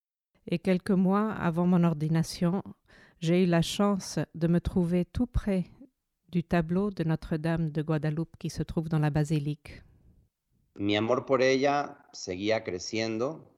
Et quelques mois avant mon ordination, j'ai eu la chance de me trouver tout près du tableau de Notre-Dame de Guadalupe qui se trouve dans la basilique. Mi amor por ella seguía creciendo.